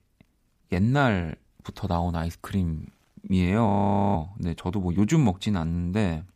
옛날부터 나온 아이스크림 이에요. 네, 저도 뭐 요즘 먹지 않는데